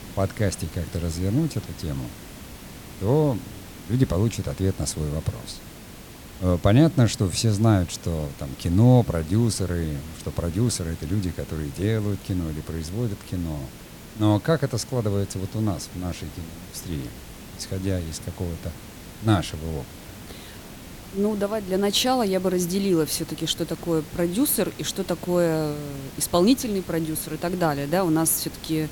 в подкасте как-то развернуть эту тему, то люди получат ответ на свой вопрос. Понятно, что все знают, что там кино, продюсеры, что продюсеры — это люди, которые делают кино или производят кино. Но как это складывается вот у нас, в нашей киноиндустрии, исходя из какого-то нашего опыта? Ну, давай для начала я бы разделила все-таки, что такое продюсер и что такое исполнительный продюсер и так далее. Да? У нас все-таки